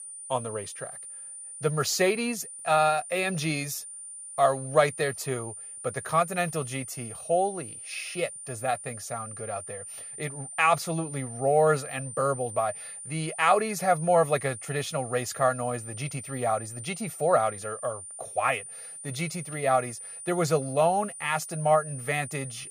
on the racetrack. The Mercedes uh, AMGs. Are right there too. But the Continental GT, holy shit, does that thing sound good out there? It absolutely roars and burbles by. The Audis have more of like a traditional race car noise. The GT3 Audis, the GT4 Audis are, are quiet. The GT3 Audis, there was a lone Aston Martin Vantage